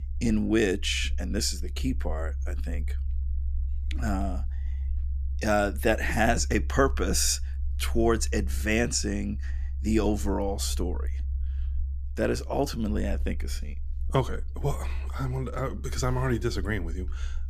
in which, and this is the key part, I think, uh, uh, that has a purpose towards advancing the overall story. That is ultimately, I think, a scene. Okay. Well, I'm uh, because I'm already disagreeing with you.